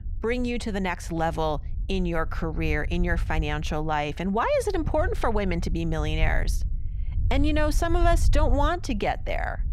bring you to the next level in your career, in your financial life. And why is it important for women to be millionaires? And you know, some of us don't want to get there.